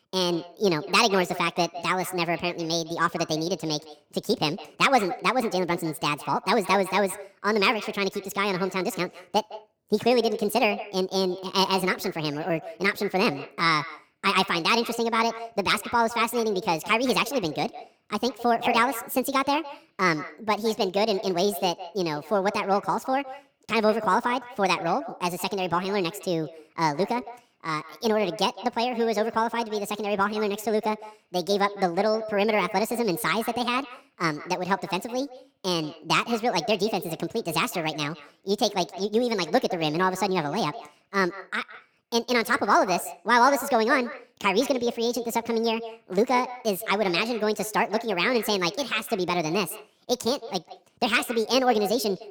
And you know that ignores the fact that Dallas never apparently made the offer that they needed to make to keep him. That wasn't that wasn't Jalen Brunson's dad's fault. That was that was that was on the Mavericks for trying to keep this guy on a hometown discount that he clearly didn't consider in, in a, as an option for him or, or an option for them. Uh, I, I find that interesting about it. The basketball is fascinating because Kyrie has actually been good. I think for, for Dallas since he got there. Um, but he's been good in, in ways that, you know, for what that role calls for, kind of overqualified for that role as a secondary ball handler next to uh, Luka. Uh, in order to get the player who was overqualified to be the secondary ball handler next to Luca, they gave up the little perimeter athleticism and size that they had um, that would help defensively and that has real like their defense is a complete disaster right now you take like you you even like look at the rim and all of a sudden you have a layup um i and and on top of all of this while all this is going on Kyrie's going to be a free agent this upcoming year luca is i would imagine going to start looking around and saying like it has to be better than this it can't like there has to be an organization